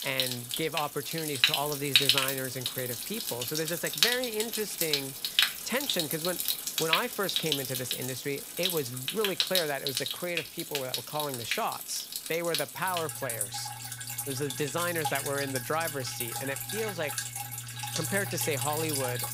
and give opportunities to all of these designers and creative people. So there's this like very interesting tension because when, when I first came into this industry, it was really clear that it was the creative people that were calling the shots. They were the power players, it was the designers that were in the driver's seat. And it feels like compared to, say, Hollywood